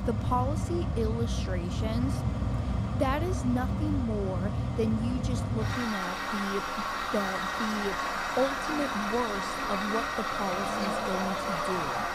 the policy illustrations—that is nothing more than you just looking at the the the ultimate worst of what the policy is going to do.